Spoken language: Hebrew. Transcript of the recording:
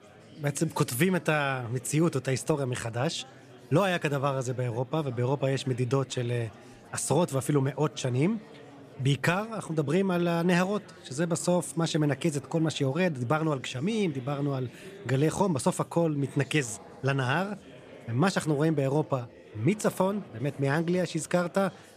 בעצם כותבים את המציאות או את ההיסטוריה מחדש. לא היה כדבר הזה באירופה, ובאירופה יש מדידות של עשרות ואפילו מאות שנים. בעיקר, אנחנו מדברים על הנהרות, שזה בסוף מה שמנקז את כל מה שיורד. דיברנו על גשמים, דיברנו על גלי חום, בסוף הכל מתנקז לנהר. ומה שאנחנו רואים באירופה מצפון, באמת מאנגליה שהזכרת,